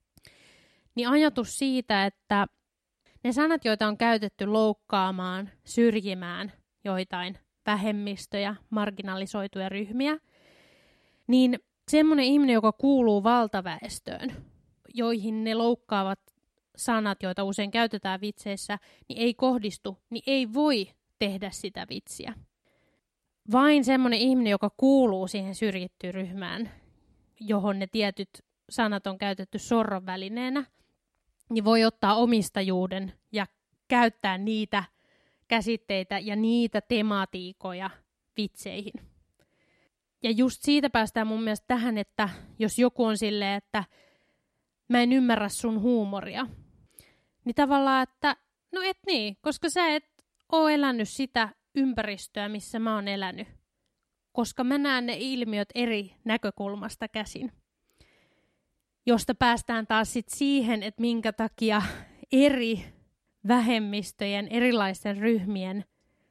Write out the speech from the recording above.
niin ajatus siitä, että ne sanat, joita on käytetty loukkaamaan, syrjimään joitain vähemmistöjä, marginalisoituja ryhmiä, niin semmoinen ihminen, joka kuuluu valtaväestöön, joihin ne loukkaavat sanat, joita usein käytetään vitseissä, niin ei kohdistu, niin ei voi tehdä sitä vitsiä. Vain semmoinen ihminen, joka kuuluu siihen syrjittyyn ryhmään, johon ne tietyt sanat on käytetty sorron välineenä niin voi ottaa omistajuuden ja käyttää niitä käsitteitä ja niitä tematiikoja vitseihin. Ja just siitä päästään mun mielestä tähän, että jos joku on silleen, että mä en ymmärrä sun huumoria, niin tavallaan, että no et niin, koska sä et ole elänyt sitä ympäristöä, missä mä oon elänyt. Koska mä näen ne ilmiöt eri näkökulmasta käsin josta päästään taas sit siihen, että minkä takia eri vähemmistöjen, erilaisten ryhmien